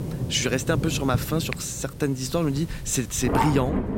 je suis resté un peu sur ma faim sur certaines histoires, je me dis c'est, c'est brillant,